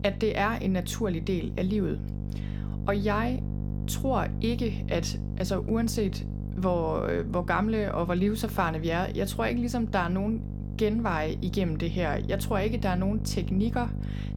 at det er en naturlig del af livet. Og jeg tror ikke, at altså uanset. Hvor, hvor, gamle og hvor livserfarne vi er. Jeg tror ikke, ligesom, der er nogen genveje igennem det her. Jeg tror ikke, der er nogen teknikker,